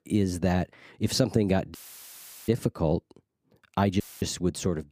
is that if something got difficult i just would sort of